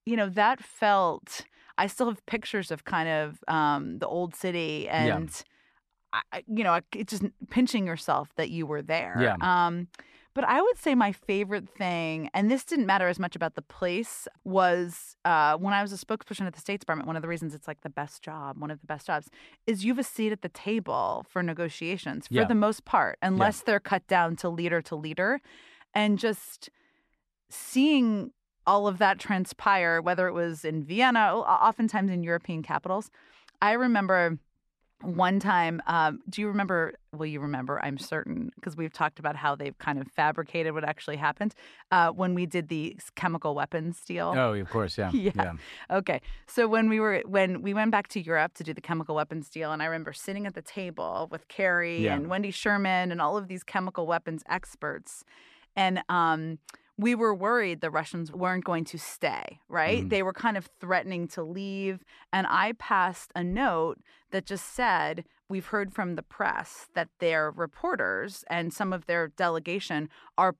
you know that felt. I still have pictures of kind of um, the old city, and yeah. I, you know, it's just pinching yourself that you were there. Yeah. Um, but I would say my favorite thing, and this didn't matter as much about the place, was uh, when I was a spokesperson at the State Department. One of the reasons it's like the best job, one of the best jobs, is you have a seat at the table for negotiations for yeah. the most part, unless yeah. they're cut down to leader to leader. And just seeing all of that transpire, whether it was in Vienna, oftentimes in European capitals, I remember. One time, um, do you remember? Will you remember? I'm certain because we've talked about how they've kind of fabricated what actually happened uh, when we did the chemical weapons deal. Oh, of course, yeah. yeah, yeah. Okay, so when we were when we went back to Europe to do the chemical weapons deal, and I remember sitting at the table with Carrie yeah. and Wendy Sherman and all of these chemical weapons experts, and. Um, we were worried the Russians weren't going to stay, right? Mm-hmm. They were kind of threatening to leave. And I passed a note that just said, We've heard from the press that their reporters and some of their delegation are